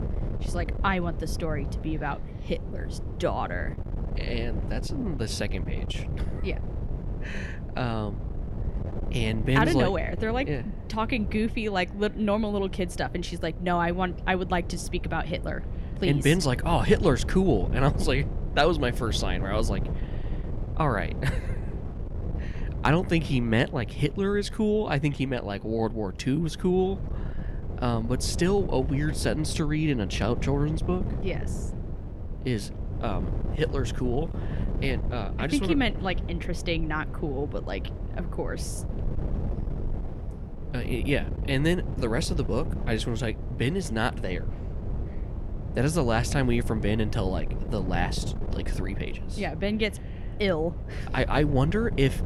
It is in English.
She's like, I want the story to be about Hitler's daughter. And that's in the second page. Yeah. um and ben's out of like, nowhere they're like yeah. talking goofy like li- normal little kid stuff and she's like no i want i would like to speak about hitler please." and ben's like oh hitler's cool and i was like that was my first sign where i was like all right i don't think he meant like hitler is cool i think he meant like world war ii was cool um, but still a weird sentence to read in a child children's book yes is um, hitler's cool and uh, I, I think just wanna- he meant like interesting not cool but like of course. Uh, yeah, and then the rest of the book, I just want to say Ben is not there. That is the last time we hear from Ben until like the last like three pages. Yeah, Ben gets ill. I I wonder if